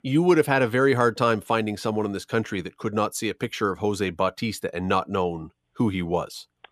you would have had a very hard time finding someone in this country that could not see a picture of Jose Bautista and not known who he was.